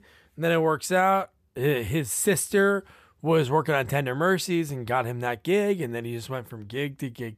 and then it works out. His sister was working on Tender Mercies and got him that gig, and then he just went from gig to gig